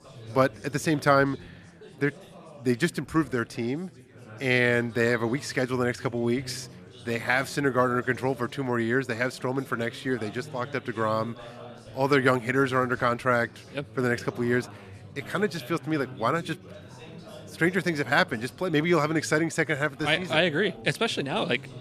but at the same time they're they just improved their team and they have a week schedule the next couple of weeks they have Garden under control for two more years they have Strowman for next year they just locked up to grom all their young hitters are under contract yep. for the next couple of years it kind of just feels to me like why not just stranger things have happened just play maybe you'll have an exciting second half of this I, season i agree especially now like